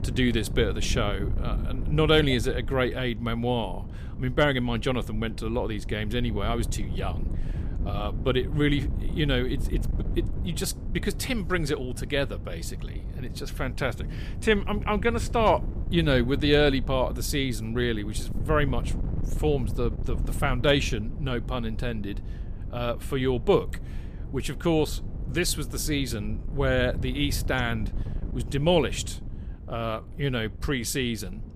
to do this bit of the show uh, and not only is it a great aid memoir i mean bearing in mind jonathan went to a lot of these games anyway i was too young uh, but it really you know it's it's it you just because tim brings it all together basically and it's just fantastic tim i'm, I'm going to start you know with the early part of the season really which is very much forms the, the the foundation no pun intended uh for your book which of course this was the season where the east stand was demolished uh You know, pre season,